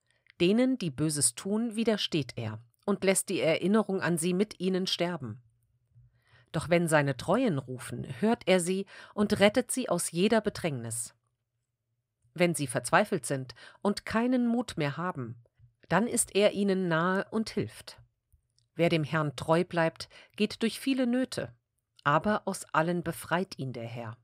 Denen, die Böses tun, widersteht er und lässt die Erinnerung an sie mit ihnen sterben. Doch wenn seine Treuen rufen, hört er sie und rettet sie aus jeder Bedrängnis. Wenn sie verzweifelt sind und keinen Mut mehr haben, dann ist er ihnen nahe und hilft. Wer dem Herrn treu bleibt, geht durch viele Nöte, aber aus allen befreit ihn der Herr.